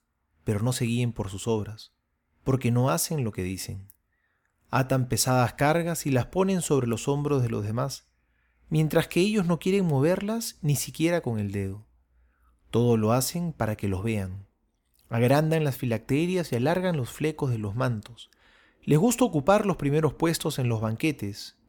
pero no se guíen por sus obras, porque no hacen lo que dicen. Atan pesadas cargas y las ponen sobre los hombros de los demás, mientras que ellos no quieren moverlas ni siquiera con el dedo, todo lo hacen para que los vean agrandan las filacterias y alargan los flecos de los mantos. Les gusta ocupar los primeros puestos en los banquetes